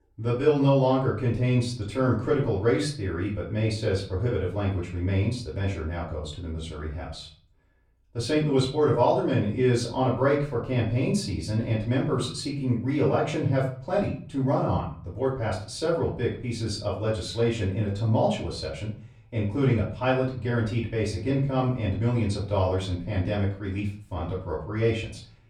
The bill no longer contains the term critical race theory, but May says prohibitive language remains. The measure now goes to the Missouri House. The St. Louis Board of Aldermen is on a break for campaign season, and members seeking re election have plenty to run on. The board passed several big pieces of legislation in a tumultuous session, including a pilot guaranteed basic income and millions of dollars in pandemic relief fund appropriations.